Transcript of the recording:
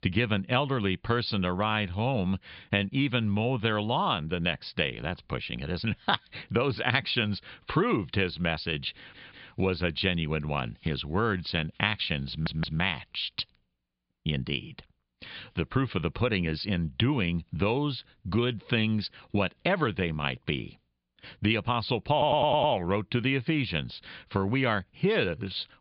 to give an elderly person a ride home and even mow their lawn the next day. That's pushing it, isn't it? those actions proved his message was a genuine one. His words and actions matched. Indeed. The proof of the pudding is in doing those good things, whatever they might be. The Apostle Paul wrote to the Ephesians, For we are His